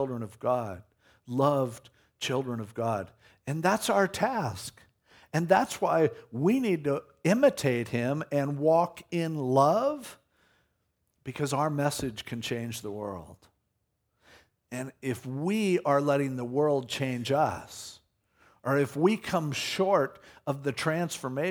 of God, loved children of God. And that's our task. And that's why we need to imitate him and walk in love because our message can change the world. And if we are letting the world change us, or if we come short of the